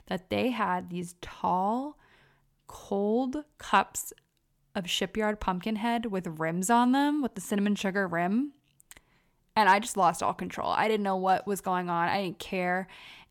that they had these tall cold cups of shipyard pumpkin head with rims on them, with the cinnamon sugar rim, and I just lost all control. I didn't know what was going on. I didn't care.